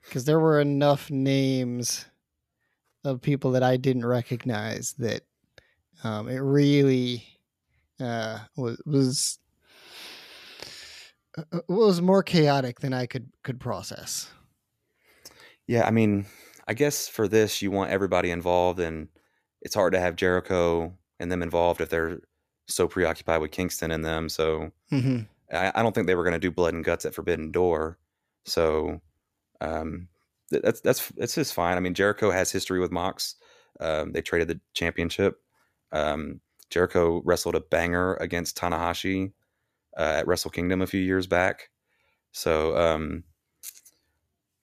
because there were enough names of people that I didn't recognize that, um, it really, uh, was was more chaotic than I could could process. Yeah, I mean, I guess for this you want everybody involved and. It's hard to have Jericho and them involved if they're so preoccupied with Kingston and them. So mm-hmm. I, I don't think they were gonna do blood and guts at Forbidden Door. So um, that's that's it's just fine. I mean, Jericho has history with Mox. Um, they traded the championship. Um, Jericho wrestled a banger against Tanahashi uh, at Wrestle Kingdom a few years back. So. Um,